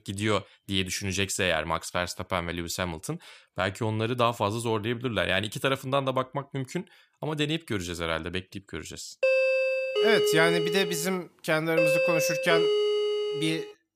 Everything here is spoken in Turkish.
gidiyor diye düşünecekse eğer Max Verstappen ve Lewis Hamilton belki onları daha fazla zorlayabilirler. Yani iki tarafından da bakmak mümkün ama deneyip göreceğiz herhalde, bekleyip göreceğiz. Evet, yani bir de bizim kendi aramızda konuşurken bir